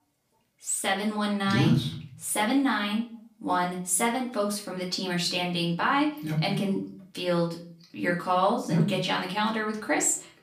yes. 719 7917. Folks from the team are standing by yep. and can field your calls and yep. get you on the calendar with Chris